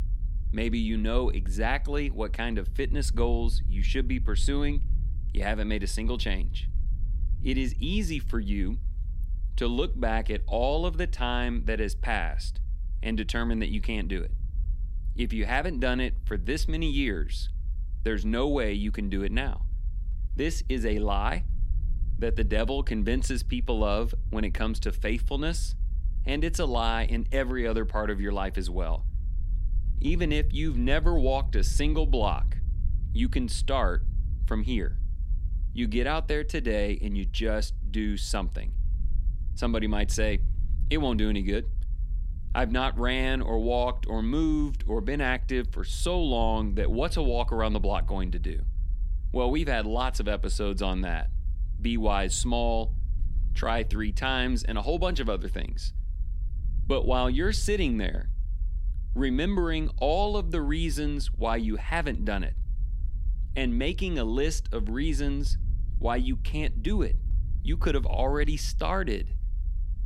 Maybe you know exactly what kind of fitness goals you should be pursuing. You haven't made a single change. It is easy for you to look back at all of the time that has passed and determine that you can't do it. If you haven't done it for this many years, there's no way you can do it now. This is a lie that the devil convinces people of when it comes to faithfulness, and it's a lie in every other part of your life as well. Even if you've never walked a single block, you can start from here. You get out there today and you just do something. Somebody might say, It won't do any good. I've not ran or walked or moved or been active for so long that what's a walk around the block going to do? Well, we've had lots of episodes on that. Be wise, small, try three times, and a whole bunch of other things. But while you're sitting there, Remembering all of the reasons why you haven't done it and making a list of reasons why you can't do it. You could have already started.